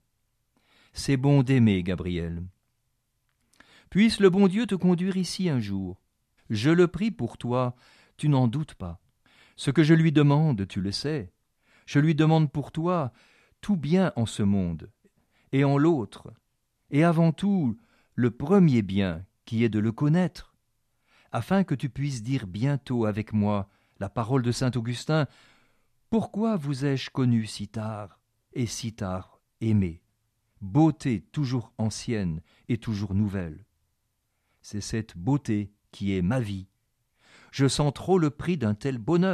C'est bon d'aimer, Gabriel. Puisse le bon Dieu te conduire ici un jour. Je le prie pour toi, tu n'en doutes pas. Ce que je lui demande, tu le sais. Je lui demande pour toi tout bien en ce monde et en l'autre, et avant tout le premier bien qui est de le connaître, afin que tu puisses dire bientôt avec moi la parole de saint Augustin. Pourquoi vous ai je connu si tard et si tard aimé? Beauté toujours ancienne et toujours nouvelle. C'est cette beauté qui est ma vie. Je sens trop le prix d'un tel